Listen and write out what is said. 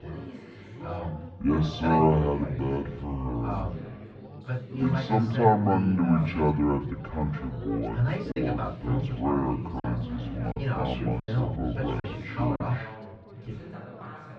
Yes, sir, I had a bad for her. We'd sometime run into each other at the country boy, or those rare occurrences when I found myself over at the church.